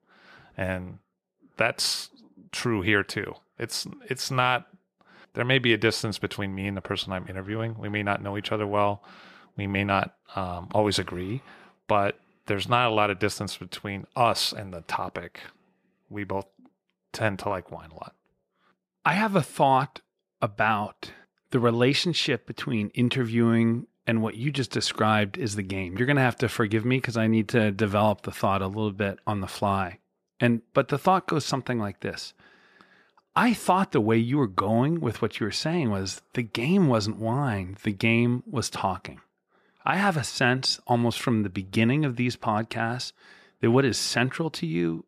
And that's true here too. It's It's not. There may be a distance between me and the person I'm interviewing. We may not know each other well. We may not um, always agree, but there's not a lot of distance between us and the topic. We both tend to like wine a lot. I have a thought about the relationship between interviewing and what you just described is the game. You're going to have to forgive me because I need to develop the thought a little bit on the fly. And but the thought goes something like this. I thought the way you were going with what you were saying was the game wasn't wine. The game was talking. I have a sense almost from the beginning of these podcasts that what is central to you